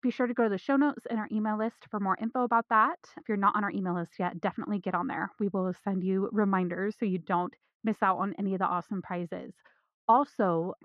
be sure to go to the show notes in our email list for more info about that. If you're not on our email list yet, definitely get on there. We will send you reminders so you don't miss out on any of the awesome prizes. Also,